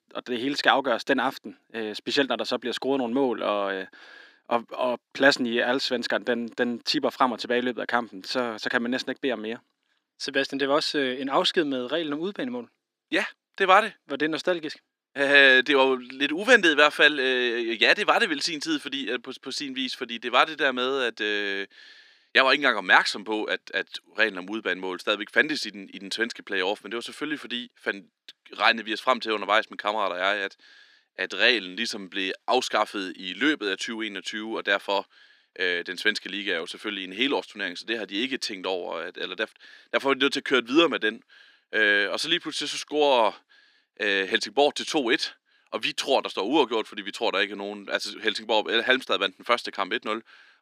og det hele skal afgøres den aften. Øh, specielt når der så bliver skruet nogle mål, og, øh, og, og pladsen i alle svenskerne, den, den tipper frem og tilbage i løbet af kampen, så, så kan man næsten ikke bede om mere. Sebastian, det var også øh, en afsked med reglen om udbanemål. Ja, det var det. Var det nostalgisk? Æh, det var lidt uventet i hvert fald. Æh, ja, det var det vel sin tid, fordi på, på sin vis, fordi det var det der med, at øh, jeg var ikke engang opmærksom på, at, at reglen om udbanemål stadigvæk fandtes i den, i den svenske playoff, men det var selvfølgelig fordi, fandt, regnede vi os frem til undervejs med kammerater og jeg, at, at reglen ligesom blev afskaffet i løbet af 2021, og derfor, øh, den svenske liga er jo selvfølgelig en helårsturnering, så det har de ikke tænkt over, at, eller derfor, derfor er vi de nødt til at køre videre med den. Øh, og så lige pludselig så scorer øh, Helsingborg til 2-1, og vi tror, der står uafgjort, fordi vi tror, der ikke er nogen, altså Helsingborg, eller Halmstad vandt den første kamp 1-0,